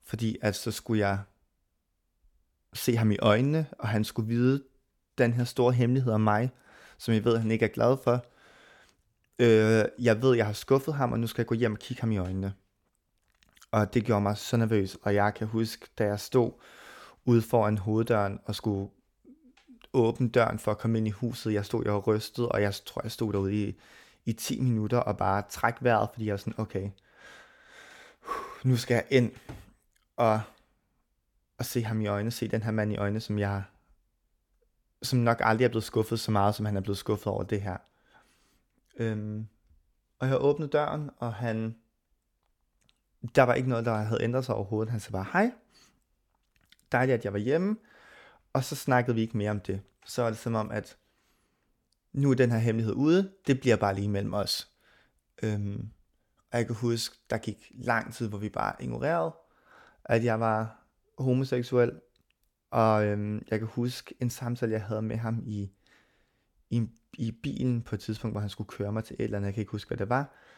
fordi altså skulle jeg se ham i øjnene, og han skulle vide den her store hemmelighed om mig, som jeg ved, at han ikke er glad for. Øh, jeg ved, at jeg har skuffet ham, og nu skal jeg gå hjem og kigge ham i øjnene. Og det gjorde mig så nervøs, og jeg kan huske, da jeg stod ude foran hoveddøren og skulle åbne døren for at komme ind i huset, jeg stod, jeg var rystet, og jeg tror, jeg stod derude i, i 10 minutter og bare træk vejret, fordi jeg var sådan, okay, nu skal jeg ind. Og, og se ham i øjnene, se den her mand i øjnene, som jeg, som nok aldrig er blevet skuffet så meget, som han er blevet skuffet over det her. Øhm, og jeg åbnede døren, og han, der var ikke noget, der havde ændret sig overhovedet. Han sagde bare hej, dejligt, at jeg var hjemme, og så snakkede vi ikke mere om det. Så var det som om, at nu er den her hemmelighed ude, det bliver bare lige imellem os. Øhm, og jeg kan huske, der gik lang tid, hvor vi bare ignorerede. At jeg var homoseksuel, og jeg kan huske en samtale, jeg havde med ham i, i, i bilen, på et tidspunkt, hvor han skulle køre mig til et eller andet, jeg kan ikke huske, hvad det var,